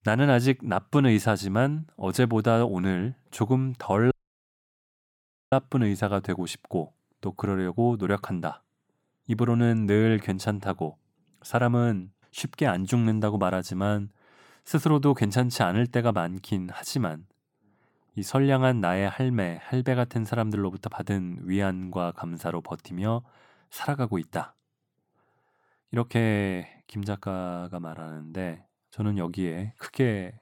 나는 아직 나쁜 의사지만 어제보다 오늘 조금 덜 나쁜 의사가 되고 싶고 또 그러려고 노력한다. 입으로는 늘 괜찮다고 사람은 쉽게 안 죽는다고 말하지만 스스로도 괜찮지 않을 때가 많긴 하지만 이 선량한 나의 할매 할배 같은 사람들로부터 받은 위안과 감사로 버티며 살아가고 있다. 이렇게 김 작가가 말하는데, 저는 여기에 크게